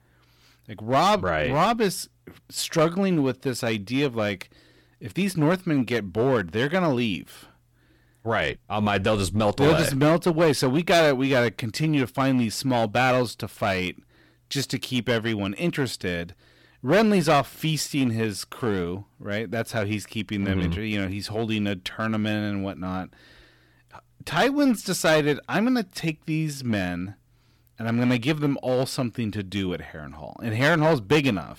Like Rob, right. Rob is struggling with this idea of like, if these Northmen get bored, they're gonna leave, right? Oh my, they'll just melt they'll away. They'll just melt away. So we gotta, we gotta continue to find these small battles to fight, just to keep everyone interested. Renly's off feasting his crew, right? That's how he's keeping mm-hmm. them interested. You know, he's holding a tournament and whatnot. Tywin's decided I'm gonna take these men and i'm going to give them all something to do at heron hall. and heron hall's big